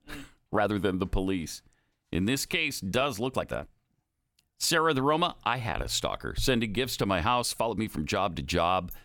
rather than the police in this case it does look like that sarah the roma i had a stalker sending gifts to my house followed me from job to job